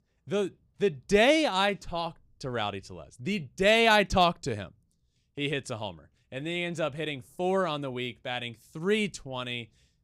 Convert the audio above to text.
The, the day I talked to Rowdy Talez, the day I talked to him, he hits a homer. And then he ends up hitting four on the week, batting